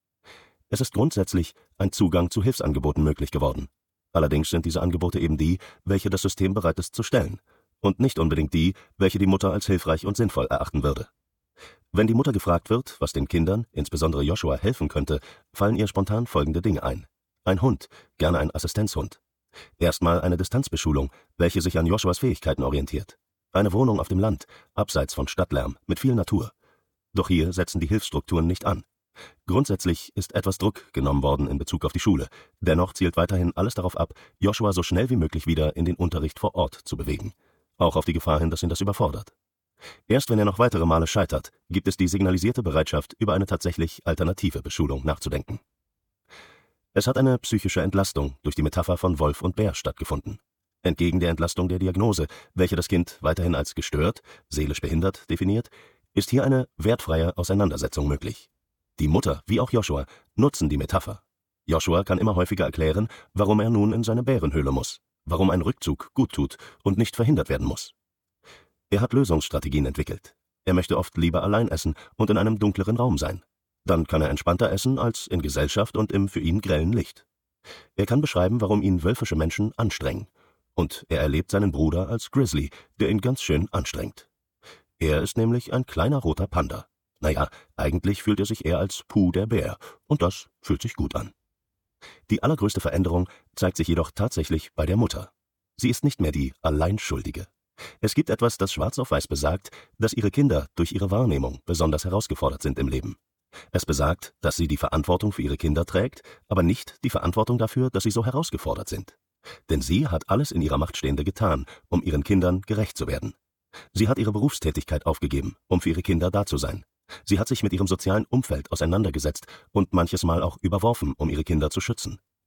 Es ist grundsätzlich ein Zugang zu Hilfsangeboten möglich geworden. Allerdings sind diese Angebote eben die, welche das System bereit ist zu stellen. Und nicht unbedingt die, welche die Mutter als hilfreich und sinnvoll erachten würde. Wenn die Mutter gefragt wird, was den Kindern, insbesondere Joshua, helfen könnte, fallen ihr spontan folgende Dinge ein. Ein Hund, gerne ein Assistenzhund. Erstmal eine Distanzbeschulung, welche sich an Joshuas Fähigkeiten orientiert. Eine Wohnung auf dem Land, abseits von Stadtlärm, mit viel Natur. Doch hier setzen die Hilfsstrukturen nicht an. Grundsätzlich ist etwas Druck genommen worden in Bezug auf die Schule. Dennoch zielt weiterhin alles darauf ab, Joshua so schnell wie möglich wieder in den Unterricht vor Ort zu bewegen. Auch auf die Gefahr hin, dass ihn das überfordert. Erst wenn er noch weitere Male scheitert, Gibt es die signalisierte Bereitschaft, über eine tatsächlich alternative Beschulung nachzudenken? Es hat eine psychische Entlastung durch die Metapher von Wolf und Bär stattgefunden. Entgegen der Entlastung der Diagnose, welche das Kind weiterhin als gestört, seelisch behindert definiert, ist hier eine wertfreie Auseinandersetzung möglich. Die Mutter, wie auch Joshua, Nutzen die Metapher. Joshua kann immer häufiger erklären, warum er nun in seine Bärenhöhle muss, warum ein Rückzug gut tut und nicht verhindert werden muss. Er hat Lösungsstrategien entwickelt. Er möchte oft lieber allein essen und in einem dunkleren Raum sein. Dann kann er entspannter essen als in Gesellschaft und im für ihn grellen Licht. Er kann beschreiben, warum ihn wölfische Menschen anstrengen. Und er erlebt seinen Bruder als Grizzly, der ihn ganz schön anstrengt. Er ist nämlich ein kleiner roter Panda. Naja, eigentlich fühlt er sich eher als Puh der Bär. Und das fühlt sich gut an. Die allergrößte Veränderung zeigt sich jedoch tatsächlich bei der Mutter. Sie ist nicht mehr die Alleinschuldige. Es gibt etwas, das schwarz auf weiß besagt, dass ihre Kinder durch ihre Wahrnehmung besonders herausgefordert sind im Leben. Es besagt, dass sie die Verantwortung für ihre Kinder trägt, aber nicht die Verantwortung dafür, dass sie so herausgefordert sind. Denn sie hat alles in ihrer Macht Stehende getan, um ihren Kindern gerecht zu werden. Sie hat ihre berufstätigkeit aufgegeben, um für ihre kinder da zu sein. Sie hat sich mit ihrem sozialen umfeld auseinandergesetzt und manches mal auch überworfen, um ihre kinder zu schützen.